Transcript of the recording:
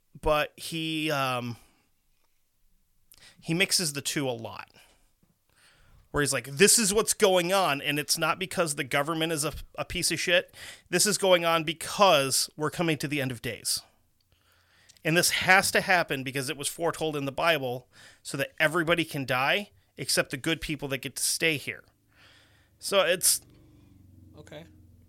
but he um he mixes the two a lot. Where he's like, This is what's going on, and it's not because the government is a, a piece of shit. This is going on because we're coming to the end of days. And this has to happen because it was foretold in the Bible, so that everybody can die except the good people that get to stay here. So it's Okay.